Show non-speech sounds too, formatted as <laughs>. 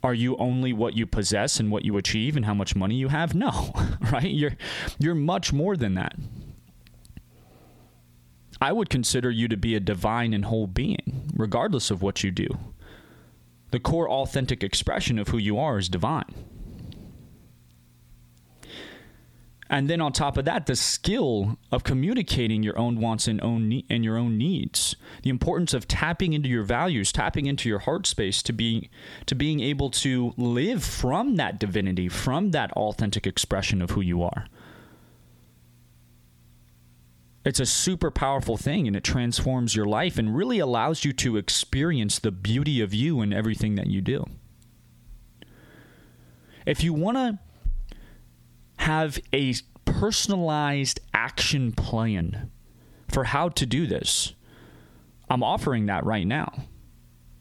are you only what you possess and what you achieve and how much money you have no <laughs> right you're you're much more than that I would consider you to be a divine and whole being, regardless of what you do. The core authentic expression of who you are is divine. And then on top of that, the skill of communicating your own wants and own ne- and your own needs, the importance of tapping into your values, tapping into your heart space to, be, to being able to live from that divinity, from that authentic expression of who you are. It's a super powerful thing and it transforms your life and really allows you to experience the beauty of you and everything that you do. If you want to have a personalized action plan for how to do this, I'm offering that right now.